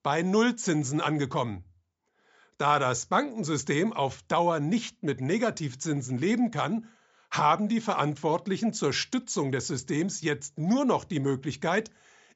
bei Nullzinsen angekommen. Da das Bankensystem auf Dauer nicht mit Negativzinsen leben kann, haben die Verantwortlichen zur Stützung des Systems jetzt nur noch die Möglichkeit,